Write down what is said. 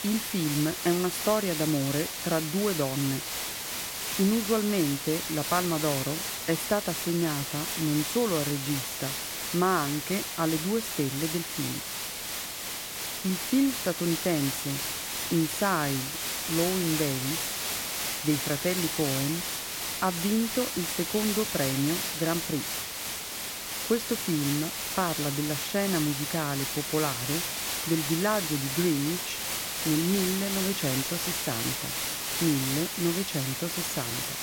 Il film è una storia d'amore tra due donne. Inusualmente la Palma d'Oro è stata assegnata non solo al regista, ma anche alle due stelle del film. Il film statunitense Inside Lowin Davis dei fratelli Cohen ha vinto il secondo premio Grand Prix. Questo film parla della scena musicale popolare del villaggio di Greenwich nel